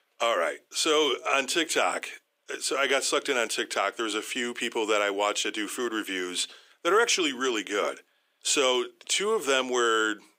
All right, so on TikTok, so I got sucked in on TikTok. There's a few people that I watch that do food reviews that are actually really good. So two of them were